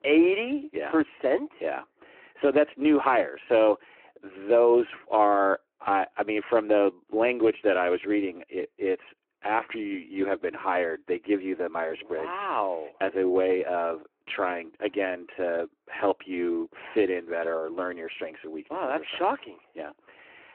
yeah. So that's new hires. So those are, I, I mean, from the language that I was reading, it, it's after you, you have been hired, they give you the Myers Briggs wow. as a way of trying, again, to help you fit in better or learn your strengths and weaknesses. Wow. That's shocking. Yeah.